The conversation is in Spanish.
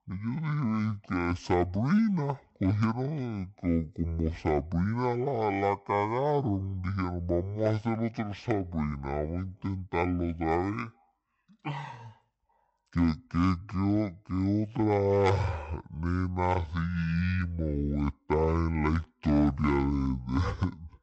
Ellos que Sabrina, cogieron, como Sabrina la, la cagaron, dijeron, vamos a hacer otro Sabrina, vamos a intentarlo otra vez. ¿Qué, qué, qué, ¿Qué otra nena dimo o está en la historia de, de, de